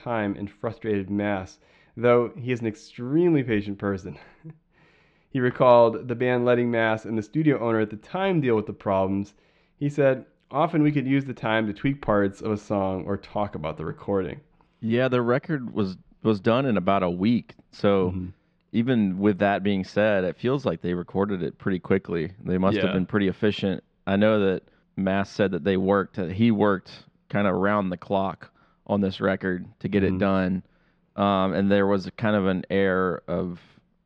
and frustrated Mass, though he is an extremely patient person. He recalled the band letting Mass and the studio owner at the time deal with the problems. He said, "Often we could use the time to tweak parts of a song or talk about the recording." Yeah, the record was was done in about a week. So mm-hmm. even with that being said, it feels like they recorded it pretty quickly. They must yeah. have been pretty efficient. I know that Mass said that they worked he worked kind of around the clock on this record to get mm-hmm. it done. Um, and there was a kind of an air of